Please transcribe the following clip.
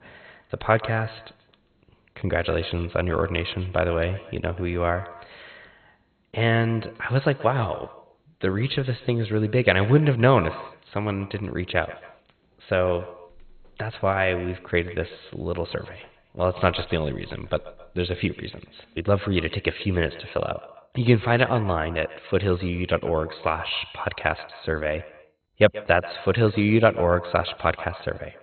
the podcast. Congratulations on your ordination, by the way. You know who you are. And I was like, wow, the reach of this thing is really big. And I wouldn't have known if someone didn't reach out. So that's why we've created this little survey. Well, it's not just the only reason, but there's a few reasons. We'd love for you to take a few minutes to fill out. You can find it online at foothillsuu.org slash podcast survey. Yep, that's foothillsu.org slash podcast survey.